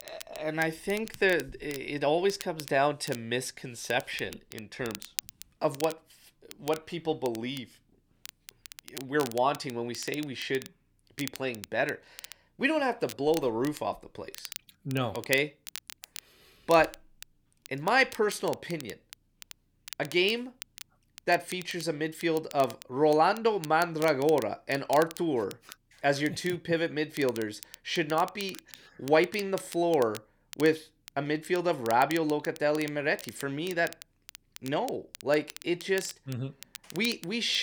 And I think that it always comes down to misconception in terms of what what people believe we're wanting when we say we should be playing better. We don't have to blow the roof off the place, no. Okay, but. In my personal opinion, a game that features a midfield of Rolando Mandragora and Arthur as your two pivot midfielders should not be wiping the floor with a midfield of Rabio, Locatelli, and Meretti. For me, that no. Like it just Mm -hmm. we we